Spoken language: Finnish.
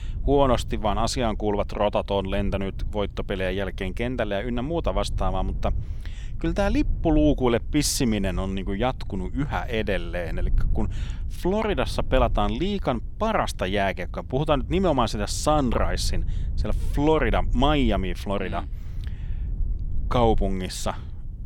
huonosti, vaan asiaan kuuluvat rotat on lentänyt voittopelejä jälkeen kentälle ja ynnä muuta vastaavaa, mutta Kyllä, tämä lippuluukulle pissiminen on niin jatkunut yhä edelleen. Eli kun Floridassa pelataan liikan parasta jääkiekkoa, puhutaan nyt nimenomaan sitä Sunrisein, siellä Florida, Miami, Florida mm. kaupungissa